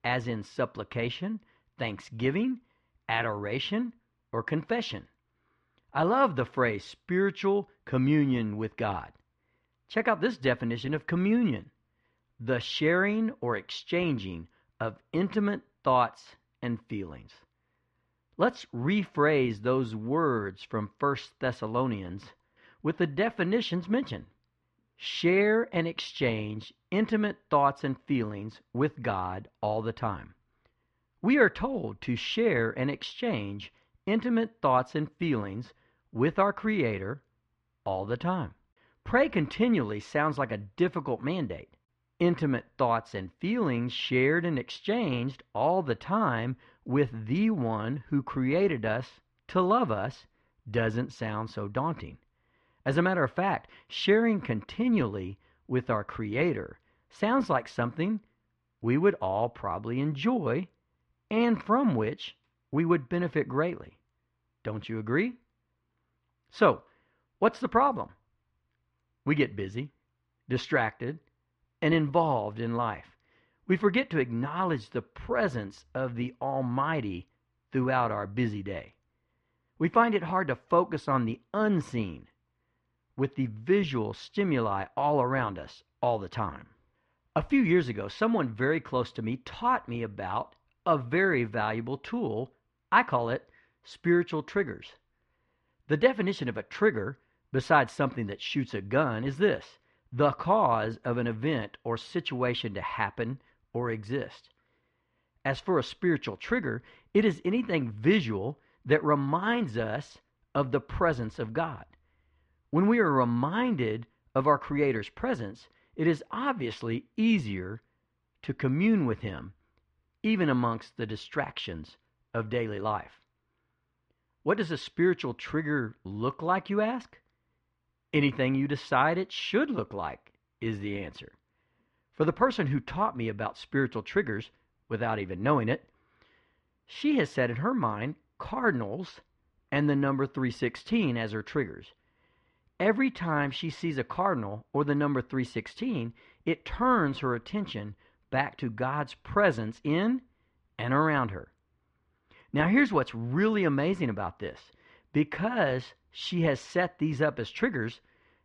as in supplication, thanksgiving, adoration, or confession. I love the phrase spiritual communion with God. Check out this definition of communion the sharing or exchanging of intimate thoughts and feelings. Let's rephrase those words from 1 Thessalonians with the definitions mentioned share and exchange intimate thoughts and feelings with God all the time. We are told to share and exchange intimate thoughts and feelings. With our Creator all the time. Pray continually sounds like a difficult mandate. Intimate thoughts and feelings shared and exchanged all the time with the One who created us to love us doesn't sound so daunting. As a matter of fact, sharing continually with our Creator sounds like something we would all probably enjoy and from which we would benefit greatly. Don't you agree? So, what's the problem? We get busy, distracted, and involved in life. We forget to acknowledge the presence of the Almighty throughout our busy day. We find it hard to focus on the unseen with the visual stimuli all around us all the time. A few years ago, someone very close to me taught me about a very valuable tool. I call it spiritual triggers. The definition of a trigger, besides something that shoots a gun, is this the cause of an event or situation to happen or exist. As for a spiritual trigger, it is anything visual that reminds us of the presence of God. When we are reminded of our Creator's presence, it is obviously easier to commune with Him, even amongst the distractions of daily life. What does a spiritual trigger look like, you ask? Anything you decide it should look like is the answer. For the person who taught me about spiritual triggers without even knowing it, she has said in her mind cardinals and the number 316 as her triggers. Every time she sees a cardinal or the number 316, it turns her attention back to God's presence in and around her. Now, here's what's really amazing about this. Because she has set these up as triggers,